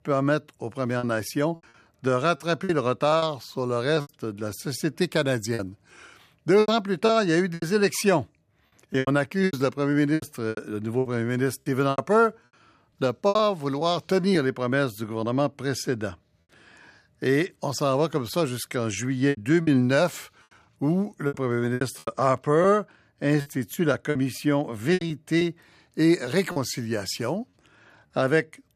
permettre aux Premières Nations de rattraper le retard sur le reste de la société canadienne. Deux ans plus tard, il y a eu des élections. Et on accuse le premier ministre, le nouveau premier ministre, Stephen Harper, de ne pas vouloir tenir les promesses du gouvernement précédent. Et on s'en va comme ça jusqu'en juillet 2009 où le premier ministre Harper institue la commission vérité et réconciliation avec